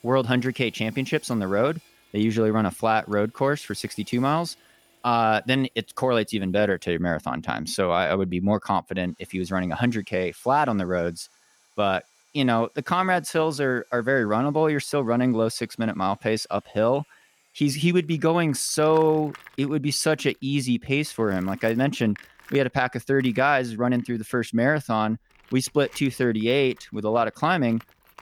World Hundred K Championships on the road, they usually run a flat road course for sixty two miles. Uh, then it correlates even better to your marathon time so I, I would be more confident if he was running 100k flat on the roads but you know the comrade's hills are are very runnable you're still running low six minute mile pace uphill He's he would be going so it would be such an easy pace for him like i mentioned we had a pack of 30 guys running through the first marathon we split 238 with a lot of climbing